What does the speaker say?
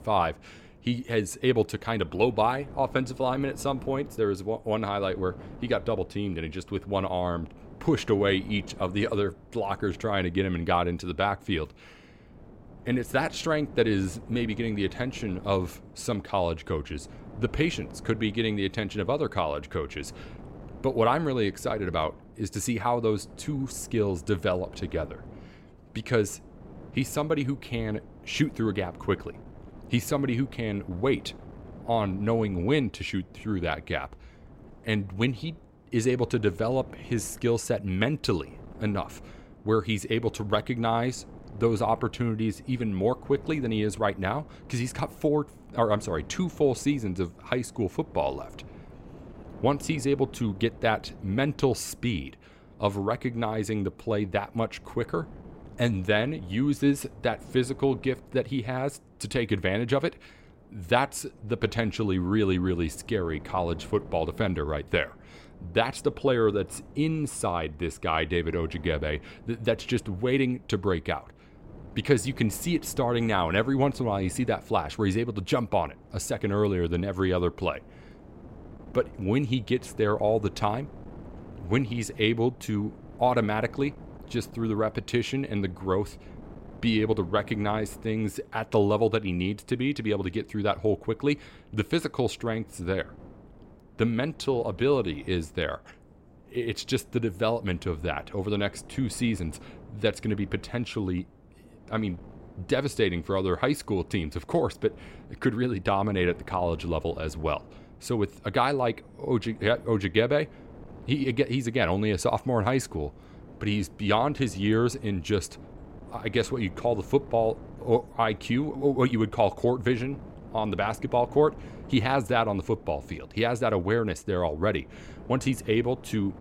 he is able to kind of blow by offensive linemen at some points. There is one highlight where he got double-teamed and he just with one arm pushed away each of the other blockers trying to get him and got into the backfield and it's that strength that is maybe getting the attention of some college coaches. The patience could be getting the attention of other college coaches. But what I'm really excited about is to see how those two skills develop together. Because he's somebody who can shoot through a gap quickly. He's somebody who can wait on knowing when to shoot through that gap. And when he is able to develop his skill set mentally enough where he's able to recognize those opportunities even more quickly than he is right now because he's got four or I'm sorry, two full seasons of high school football left. Once he's able to get that mental speed of recognizing the play that much quicker and then uses that physical gift that he has to take advantage of it, that's the potentially really, really scary college football defender right there. That's the player that's inside this guy, David Ojigebe, th- that's just waiting to break out. Because you can see it starting now. And every once in a while, you see that flash where he's able to jump on it a second earlier than every other play. But when he gets there all the time, when he's able to automatically, just through the repetition and the growth, be able to recognize things at the level that he needs to be to be able to get through that hole quickly, the physical strength's there. The mental ability is there. It's just the development of that over the next two seasons that's going to be potentially, I mean, devastating for other high school teams, of course, but it could really dominate at the college level as well. So, with a guy like Oji- Ojigebe, he, he's again only a sophomore in high school, but he's beyond his years in just, I guess, what you'd call the football IQ, or what you would call court vision. On the basketball court, he has that on the football field. He has that awareness there already. Once he's able to